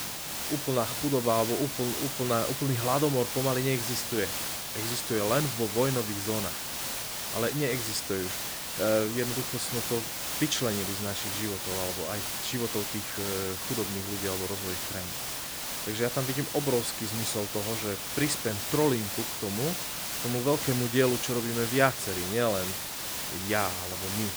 úplná chudoba alebo úpln, úplná, úplný hladomor pomaly neexistuje. Existuje len vo vojnových zónach. Ale neexistuje už. Uh, jednoducho sme to vyčlenili z našich životov alebo aj životov tých uh, chudobných ľudí alebo rozvojových krajín. Takže ja tam vidím obrovský zmysel toho, že prispem trolinku k tomu, k tomu veľkému dielu, čo robíme viacerí, nielen ja alebo my,